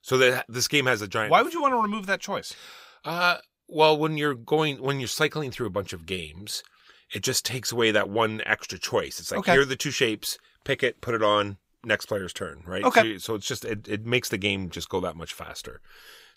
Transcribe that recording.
So that this game has a giant. Why would you want to remove that choice? Uh, well, when you're going when you're cycling through a bunch of games. It just takes away that one extra choice. It's like, okay. here are the two shapes, pick it, put it on, next player's turn, right? Okay. So, so it's just, it, it makes the game just go that much faster.